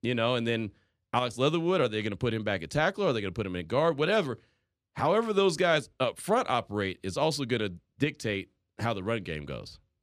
you know? And then Alex Leatherwood, are they going to put him back at tackle? Are they going to put him in guard? Whatever. However, those guys up front operate is also going to dictate how the run game goes.